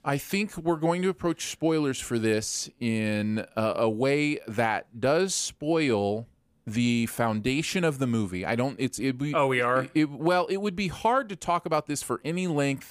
i think we're going to approach spoilers for this in a, a way that does spoil the foundation of the movie i don't it's it we, oh we are it, well it would be hard to talk about this for any length